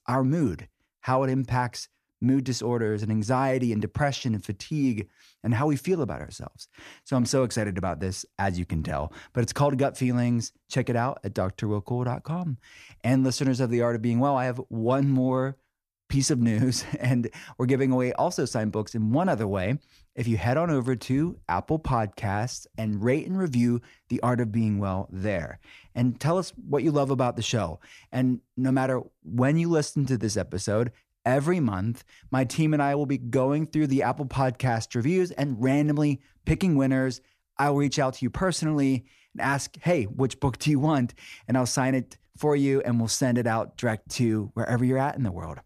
our mood, how it impacts mood disorders and anxiety and depression and fatigue and how we feel about ourselves so i'm so excited about this as you can tell but it's called gut feelings check it out at drwillcool.com and listeners of the art of being well i have one more piece of news and we're giving away also signed books in one other way if you head on over to apple podcasts and rate and review the art of being well there and tell us what you love about the show and no matter when you listen to this episode Every month, my team and I will be going through the Apple Podcast reviews and randomly picking winners. I will reach out to you personally and ask, Hey, which book do you want? And I'll sign it for you and we'll send it out direct to wherever you're at in the world.